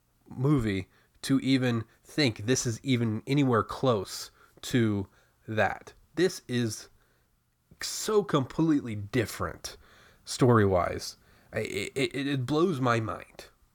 movie to even think this is even anywhere close to that this is so completely different story-wise it, it, it blows my mind